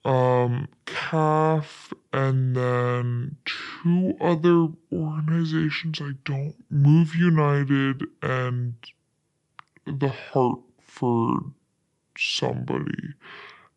Um, CAF and then two other organizations. I like don't move United and the heart for somebody.